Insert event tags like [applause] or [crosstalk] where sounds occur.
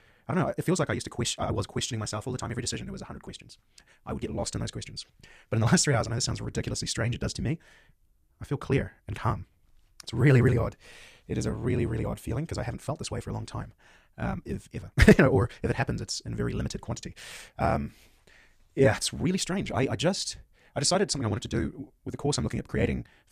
I don't know. It feels like I used to question. I was questioning myself all the time. Every decision, there was a hundred questions. I would get lost in those questions, but in the last three hours, I know this sounds ridiculously strange. it does to me. I feel clear and calm. it's really, really odd. it is a really, really odd feeling because I haven't felt this way for a long time um, if ever [laughs] you know or if it happens, it's in very limited quantity um, yeah, it's really strange i I just I decided something I wanted to do with the course I'm looking at creating